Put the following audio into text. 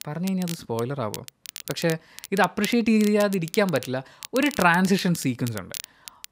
പറഞ്ഞു കഴിഞ്ഞാൽ അത് സ്പോയിലറാകും പക്ഷേ ഇത് അപ്രിഷ്യേറ്റ് ചെയ്യാതിരിക്കാൻ പറ്റില്ല ഒരു ട്രാൻസിഷൻ സീക്വൻസ് ഉണ്ട്